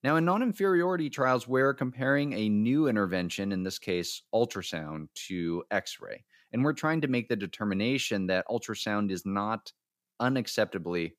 Now, in non inferiority trials, we're comparing a new intervention, in this case, ultrasound, to x ray. And we're trying to make the determination that ultrasound is not unacceptably